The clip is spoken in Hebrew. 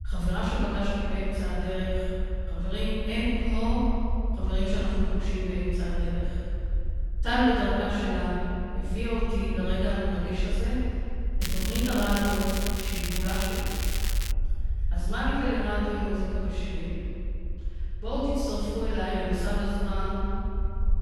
חברה שפגשתי באמצע הדרך. חברים, אין כמו חברים שאנחנו פוגשים באמצע הדרך. טל בדרכה שלה הביאה אותי לרגע המרגש הזה, לתוכנית הרדיו. שהיא כולה שלי. אז מה לי ולרדיו מוזיקה ושירים? בואו תצטרפו אליי למסע בזמן,